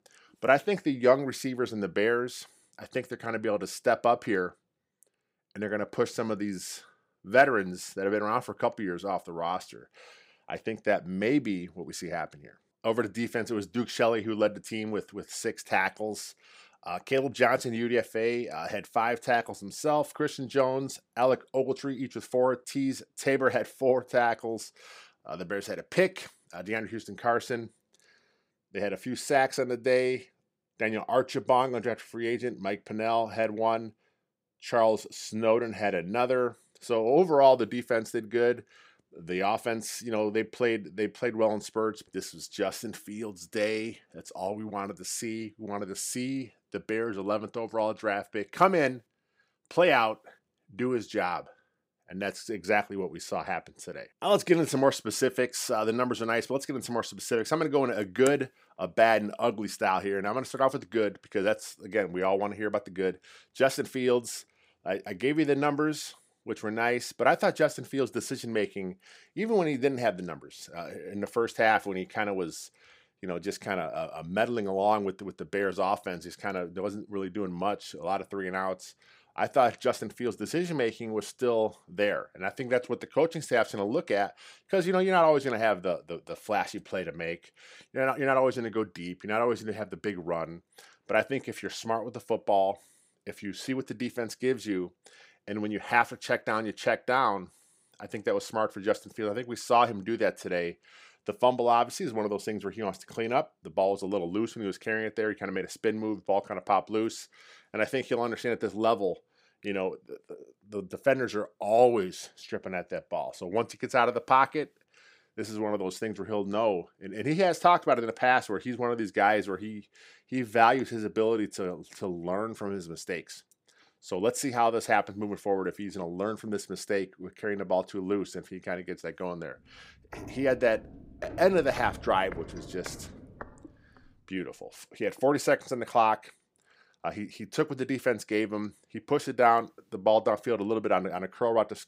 but I think the young receivers in the Bears, I think they're kind of be able to step up here, and they're going to push some of these veterans that have been around for a couple of years off the roster. I think that may be what we see happen here. Over to defense, it was Duke Shelley who led the team with, with six tackles. Uh, Caleb Johnson, the UDFA, uh, had five tackles himself. Christian Jones, Alec Ogletree, each with four. Tease Tabor had four tackles. Uh, the Bears had a pick. Uh, DeAndre Houston Carson. They had a few sacks on the day. Daniel Archibong, undrafted free agent, Mike Pinnell had one. Charles Snowden had another. So overall, the defense did good the offense you know they played they played well in spurts this was justin fields day that's all we wanted to see we wanted to see the bears 11th overall draft pick come in play out do his job and that's exactly what we saw happen today now let's get into some more specifics uh, the numbers are nice but let's get into some more specifics i'm going to go into a good a bad and ugly style here and i'm going to start off with the good because that's again we all want to hear about the good justin fields i, I gave you the numbers which were nice but i thought justin field's decision making even when he didn't have the numbers uh, in the first half when he kind of was you know just kind of a uh, meddling along with, with the bears offense he's kind of wasn't really doing much a lot of three and outs i thought justin field's decision making was still there and i think that's what the coaching staff's going to look at because you know you're not always going to have the, the the flashy play to make you're not, you're not always going to go deep you're not always going to have the big run but i think if you're smart with the football if you see what the defense gives you and when you have to check down, you check down. I think that was smart for Justin Field. I think we saw him do that today. The fumble, obviously, is one of those things where he wants to clean up. The ball was a little loose when he was carrying it there. He kind of made a spin move. The ball kind of popped loose. And I think he'll understand at this level, you know, the, the defenders are always stripping at that ball. So once he gets out of the pocket, this is one of those things where he'll know. And, and he has talked about it in the past where he's one of these guys where he, he values his ability to, to learn from his mistakes. So let's see how this happens moving forward if he's going to learn from this mistake with carrying the ball too loose, if he kind of gets that going there. He had that end of the half drive, which was just beautiful. He had 40 seconds on the clock. Uh, he, he took what the defense gave him. He pushed it down, the ball downfield a little bit on, on a curl route